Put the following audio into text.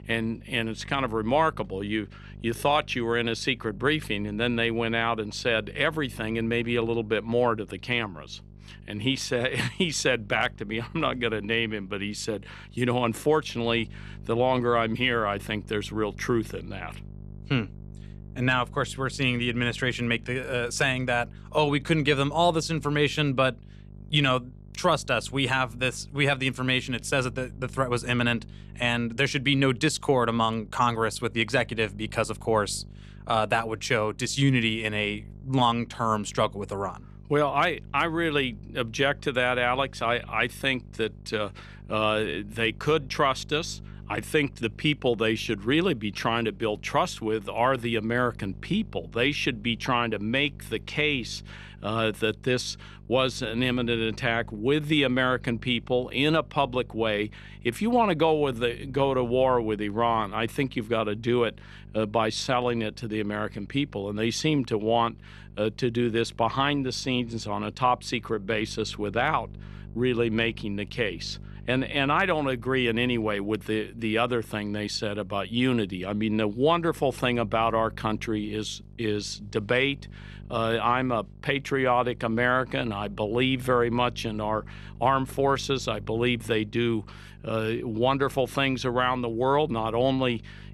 and and it's kind of remarkable you you thought you were in a secret briefing and then they went out and said everything and maybe a little bit more to the cameras and he said he said back to me I'm not going to name him but he said you know unfortunately the longer I'm here I think there's real truth in that hmm. and now of course we're seeing the administration make the uh, saying that oh we couldn't give them all this information but you know Trust us. We have this. We have the information. It says that the, the threat was imminent and there should be no discord among Congress with the executive because, of course, uh, that would show disunity in a long term struggle with Iran. Well, I, I really object to that, Alex. I, I think that uh, uh, they could trust us. I think the people they should really be trying to build trust with are the American people. They should be trying to make the case uh, that this was an imminent attack with the American people in a public way. If you want to go with the, go to war with Iran, I think you've got to do it uh, by selling it to the American people, and they seem to want uh, to do this behind the scenes on a top secret basis without really making the case. And, and I don't agree in any way with the, the other thing they said about unity. I mean, the wonderful thing about our country is is debate. Uh, I'm a patriotic American. I believe very much in our armed forces. I believe they do uh, wonderful things around the world, not only